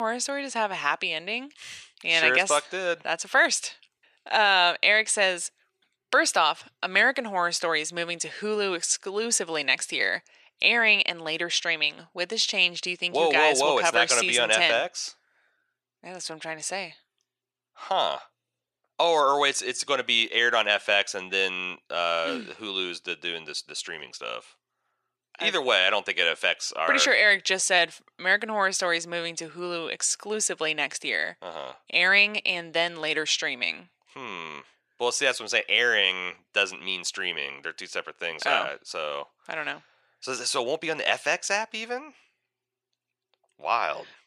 Story just have a happy ending?" And sure I guess as fuck did. That's a first. Uh, Eric says, first off, American Horror Story is moving to Hulu exclusively next year, airing and later streaming. With this change, do you think whoa, you guys whoa, whoa, will whoa. cover it's not season be on 10? FX? Yeah, that's what I'm trying to say. Huh. Oh, or wait, it's, it's going to be aired on FX and then uh mm. Hulu's the, doing this, the streaming stuff. Either way, I don't think it affects our. Pretty sure Eric just said American Horror Story is moving to Hulu exclusively next year, uh-huh. airing and then later streaming. Hmm. Well, see, that's what I'm saying. Airing doesn't mean streaming. They're two separate things. Oh. Right? So I don't know. So, so it won't be on the FX app even. Wild.